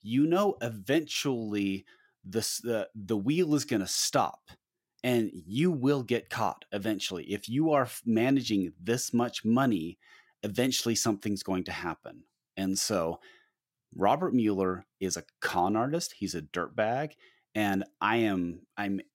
you know eventually the, uh, the wheel is gonna stop. And you will get caught eventually. If you are managing this much money, eventually something's going to happen. And so, Robert Mueller is a con artist. He's a dirtbag, and I am. I'm